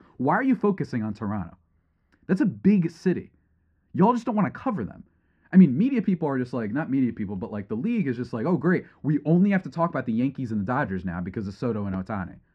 why are you focusing on Toronto? That's a big city. Y'all just don't want to cover them. I mean, media people are just like, not media people, but like the league is just like, oh, great. We only have to talk about the Yankees and the Dodgers now because of Soto and Otani.